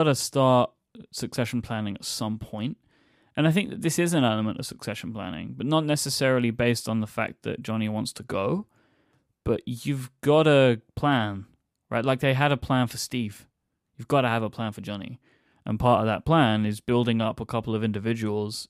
to start succession planning at some point. And I think that this is an element of succession planning, but not necessarily based on the fact that Johnny wants to go, but you've got a plan, right? Like they had a plan for Steve. You've got to have a plan for Johnny. And part of that plan is building up a couple of individuals